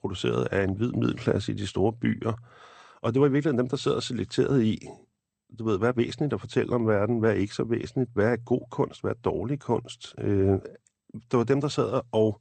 af en hvid middelklasse i de store byer. Og det var i virkeligheden dem, der sad og selekterede i, du ved, hvad er væsentligt at fortælle om verden, hvad er ikke så væsentligt, hvad er god kunst, hvad er dårlig kunst. Øh, det var dem, der sad og